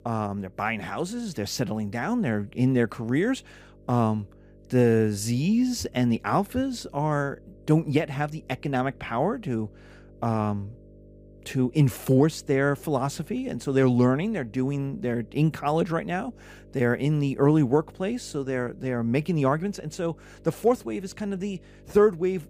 Um, they're buying houses. They're settling down. They're in their careers. Um, the Z's and the Alphas are don't yet have the economic power to. Um, to enforce their philosophy and so they're learning they're doing they're in college right now they're in the early workplace so they're they're making the arguments and so the fourth wave is kind of the third wave